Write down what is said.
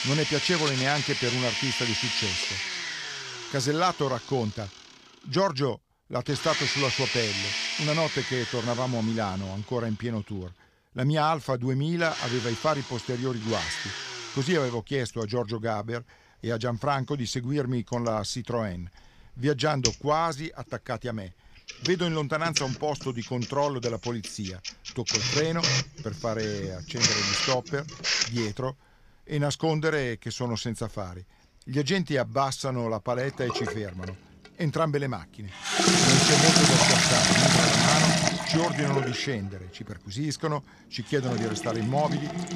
non è piacevole neanche per un artista di successo. Casellato racconta, Giorgio l'ha testato sulla sua pelle una notte che tornavamo a Milano ancora in pieno tour. La mia Alfa 2000 aveva i fari posteriori guasti. Così avevo chiesto a Giorgio Gaber e a Gianfranco di seguirmi con la Citroën, viaggiando quasi attaccati a me. Vedo in lontananza un posto di controllo della polizia, tocco il freno per fare accendere gli stopper, dietro, e nascondere che sono senza fari. Gli agenti abbassano la paletta e ci fermano. Entrambe le macchine. Non c'è molto da scherzare, mitra alla mano, ci ordinano di scendere, ci perquisiscono, ci chiedono di restare immobili,